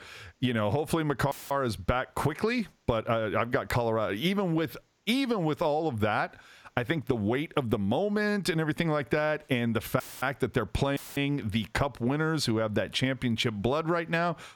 you know, hopefully Makar is back quickly but uh, I have got Colorado even with even with all of that I think the weight of the moment and everything like that and the fact that they're playing the cup winners who have that championship blood right now